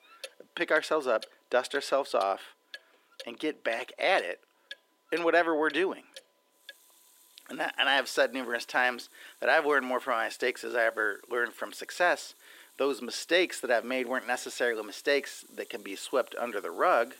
pick ourselves up, dust ourselves off, and get back at it in whatever we're doing. And, that, and I have said numerous times that I've learned more from my mistakes as I ever learned from success. Those mistakes that I've made weren't necessarily mistakes that can be swept under the rug.